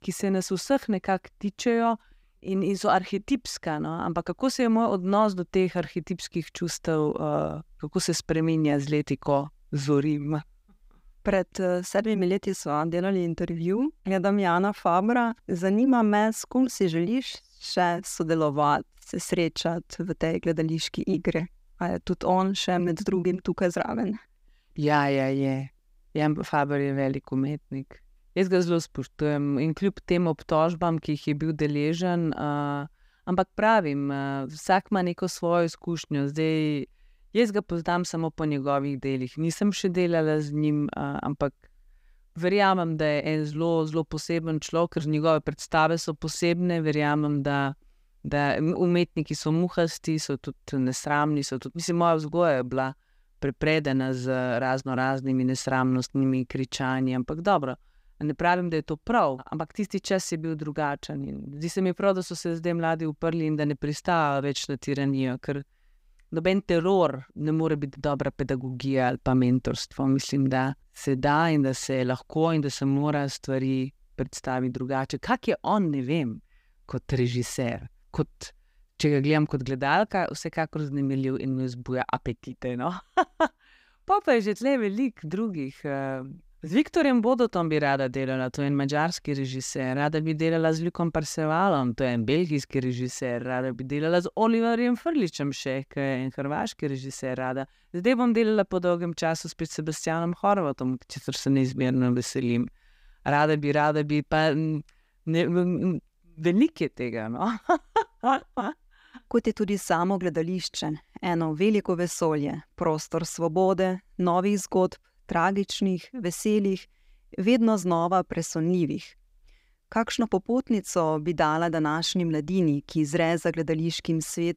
ki se nas vseh nekako tičejo. In so arhetipske, no? ampak kako se je moj odnos do teh arhetipskih čustev, uh, kako se spremenja z leti, ko zorim? Pred uh, sedmimi leti so vam delali intervju. Jaz, Jan Fabr, zanima me, s kom si želiš še sodelovati, se srečati v tej gledališki igri. Ampak tudi on, še med drugim, tukaj zraven. Ja, ja. ja. Jan Fabr je velik umetnik. Jaz ga zelo spoštujem in kljub tem obtožbam, ki jih je bil deležen, ampak pravim, vsak ima svojo izkušnjo. Zdaj, jaz ga poznam samo po njegovih delih, nisem še delala z njim, ampak verjamem, da je en zelo, zelo poseben človek, ker z njegove predstave so posebne. Verjamem, da, da umetniki so muhasti, so tudi nesramni. So tudi, mislim, moja vzgoja je bila preprečena z raznoraznimi nesramnostnimi kričanji, ampak dobro. Ne pravim, da je to prav, ampak tisti čas je bil drugačen. Zdi se mi prav, da so se zdaj mladi uprli in da ne pristajajo več na tiranijo, ker noben teror ne more biti dobra pedagogija ali pa mentorstvo. Mislim, da se da in da se lahko in da se mora stvari predstaviti drugače. Kaj je on, ne vem, kot režiser? Kot, če ga gledalka, je vsakako nezanemljiv in me zbudi apetite. No? pa pa je že tlevelik drugih. Uh... Z Viktorjem Bodotom bi rada delala, to je en mačarski režiser, druga bi delala z Ljukom Parcevalom, to je en belgijski režiser, druga bi delala z Oliverjem Frlješkom, še en hrvaški režiser. Zdaj bom delala po dolgem času s predsednikom Horvatom, čestitam se neizmerno veselim. Rada bi, da bi neveliki ne, tega. No? Kot je tudi samo gledališče, eno veliko vesolje, prostor svobode, novih zgodb. Tragičnih, veselih, vedno znova presojljivih. Kakšno popotnico bi dala današnji mladini, ki zre za gledališkim